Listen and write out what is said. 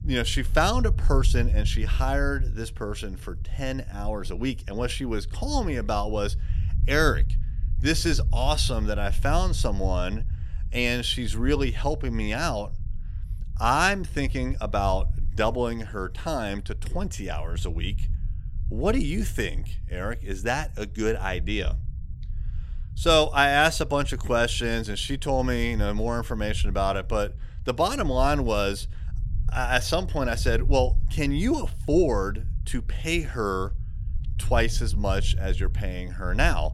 you know she found a person and she hired this person for ten hours a week. And what she was calling me about was, Eric, this is awesome that I found someone, and she's really helping me out. I'm thinking about doubling her time to 20 hours a week. What do you think, Eric? Is that a good idea? So I asked a bunch of questions and she told me you know, more information about it. But the bottom line was at some point I said, well, can you afford to pay her twice as much as you're paying her now?